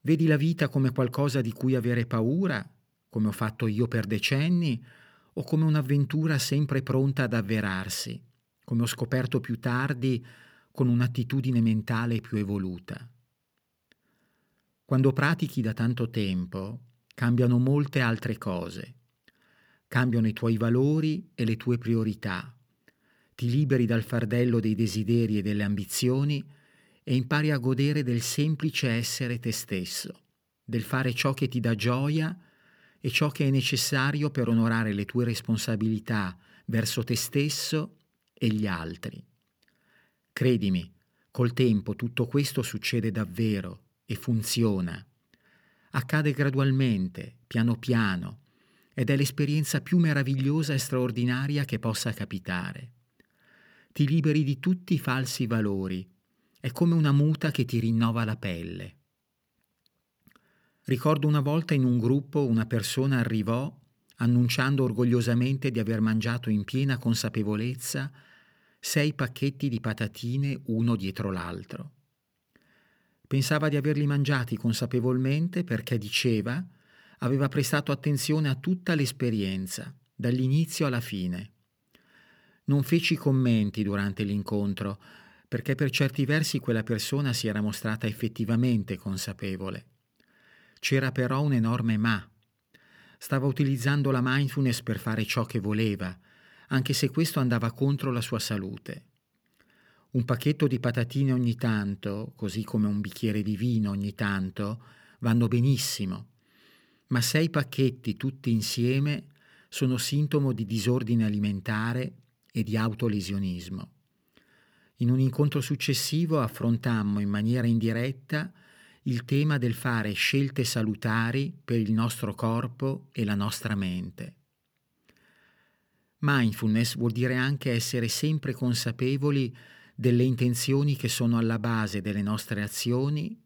Vedi la vita come qualcosa di cui avere paura, come ho fatto io per decenni, o come un'avventura sempre pronta ad avverarsi come ho scoperto più tardi con un'attitudine mentale più evoluta. Quando pratichi da tanto tempo cambiano molte altre cose, cambiano i tuoi valori e le tue priorità, ti liberi dal fardello dei desideri e delle ambizioni e impari a godere del semplice essere te stesso, del fare ciò che ti dà gioia e ciò che è necessario per onorare le tue responsabilità verso te stesso e gli altri. Credimi, col tempo tutto questo succede davvero e funziona. Accade gradualmente, piano piano, ed è l'esperienza più meravigliosa e straordinaria che possa capitare. Ti liberi di tutti i falsi valori, è come una muta che ti rinnova la pelle. Ricordo una volta in un gruppo una persona arrivò annunciando orgogliosamente di aver mangiato in piena consapevolezza sei pacchetti di patatine uno dietro l'altro. Pensava di averli mangiati consapevolmente perché, diceva, aveva prestato attenzione a tutta l'esperienza, dall'inizio alla fine. Non feci commenti durante l'incontro, perché per certi versi quella persona si era mostrata effettivamente consapevole. C'era però un enorme ma. Stava utilizzando la mindfulness per fare ciò che voleva, anche se questo andava contro la sua salute. Un pacchetto di patatine ogni tanto, così come un bicchiere di vino ogni tanto, vanno benissimo, ma sei pacchetti tutti insieme sono sintomo di disordine alimentare e di autolesionismo. In un incontro successivo affrontammo in maniera indiretta il tema del fare scelte salutari per il nostro corpo e la nostra mente. Mindfulness vuol dire anche essere sempre consapevoli delle intenzioni che sono alla base delle nostre azioni,